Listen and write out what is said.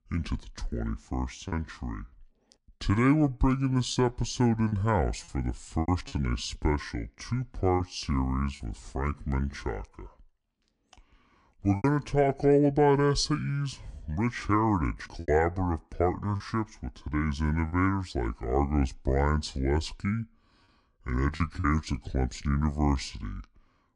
into the 21st century. Today, we're bringing this episode in house for the first in a special two part series with Frank Menchaca. We're going to talk all about SAE's rich heritage, collaborative partnerships with today's innovators like Argo's Brian Selesky, and educators at Clemson University.